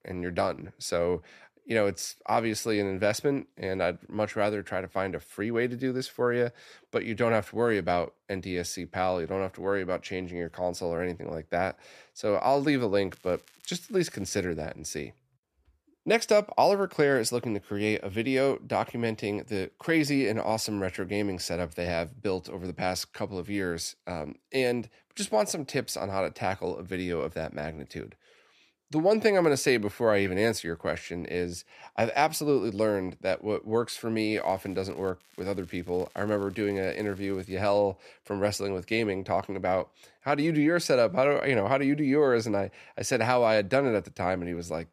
and you're done. So, you know, it's obviously an investment, and I'd much rather try to find a free way to do this for you, but you don't have to worry about NTSC PAL. You don't have to worry about changing your console or anything like that. So I'll leave a link, but just at least consider that and see. Next up, Oliver Clare is looking to create a video documenting the crazy and awesome retro gaming setup they have built over the past couple of years um, and just wants some tips on how to tackle a video of that magnitude the one thing i'm going to say before i even answer your question is i've absolutely learned that what works for me often doesn't work with other people i remember doing an interview with yahel from wrestling with gaming talking about how do you do your setup how do you know how do you do yours and I, I said how i had done it at the time and he was